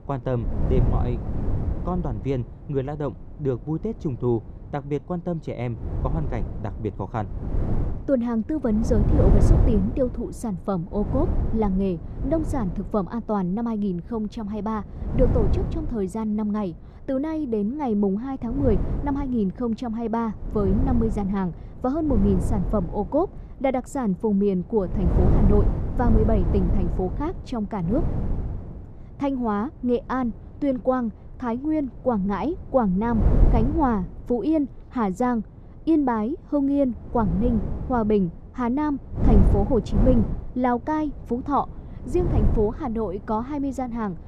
quan tâm để mọi con đoàn viên, người lao động được vui Tết trùng thù, đặc biệt quan tâm trẻ em có hoàn cảnh đặc biệt khó khăn tuần hàng tư vấn giới thiệu và xúc tiến tiêu thụ sản phẩm ô cốp, làng nghề, nông sản thực phẩm an toàn năm 2023 được tổ chức trong thời gian 5 ngày, từ nay đến ngày 2 tháng 10 năm 2023 với 50 gian hàng và hơn 1.000 sản phẩm ô cốp là đặc sản vùng miền của thành phố Hà Nội và 17 tỉnh thành phố khác trong cả nước. Thanh Hóa, Nghệ An, Tuyên Quang, Thái Nguyên, Quảng Ngãi, Quảng Nam, Khánh Hòa, Phú Yên, Hà Giang, Yên Bái, Hưng Yên, Quảng Ninh, Hòa Bình, Hà Nam, thành phố Hồ Chí Minh, Lào Cai, Phú Thọ. Riêng thành phố Hà Nội có 20 gian hàng